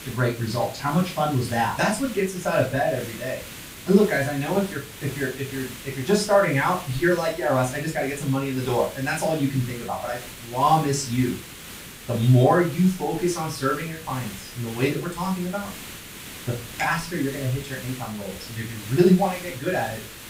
the great results? How much fun was that? That's what gets us out of bed every day. And look, guys, I know if you're if you're if you're if you're just starting out, you're like, yeah, Russ, I just got to get some money in the door, and that's all you can think about. But I promise you, the more you focus on serving your clients in the way that we're talking about the faster you're going to hit your income goals and if you really want to get good at it